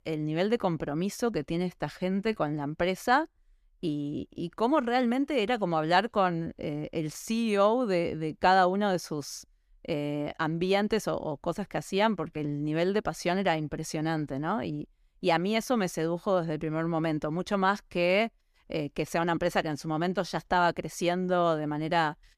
el nivel de compromiso que tiene esta gente con la empresa y, y cómo realmente era como hablar con eh, el CEO de, de cada uno de sus... Eh, ambientes o, o cosas que hacían porque el nivel de pasión era impresionante ¿no? y, y a mí eso me sedujo desde el primer momento mucho más que eh, que sea una empresa que en su momento ya estaba creciendo de manera